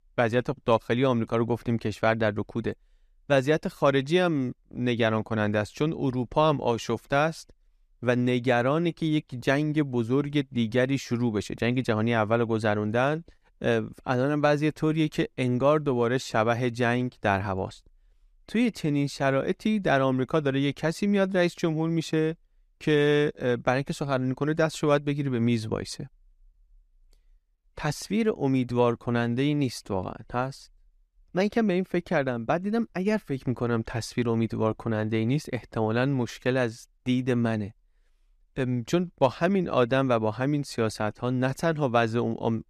وضعیت داخلی آمریکا رو گفتیم کشور در رکوده وضعیت خارجی هم نگران کننده است چون اروپا هم آشفته است و نگرانه که یک جنگ بزرگ دیگری شروع بشه جنگ جهانی اول گذروندن الان بعضی طوریه که انگار دوباره شبه جنگ در هواست توی چنین شرایطی در آمریکا داره یک کسی میاد رئیس جمهور میشه که برای اینکه سخنرانی کنه دست باید بگیری به میز وایسه تصویر امیدوار کننده ای نیست واقعا هست من یکم به این فکر کردم بعد دیدم اگر فکر میکنم تصویر امیدوار کننده ای نیست احتمالا مشکل از دید منه چون با همین آدم و با همین سیاست ها نه تنها وضع ام،